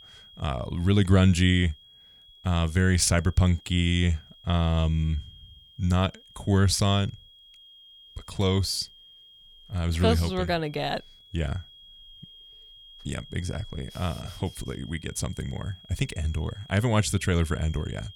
Uh, really grungy. Uh, very cyberpunky um not corson but close i was close really hoping we're going to get yeah Yep, yeah, exactly. Uh, hopefully, we get something more. I think Andor. I haven't watched the trailer for Andor yet,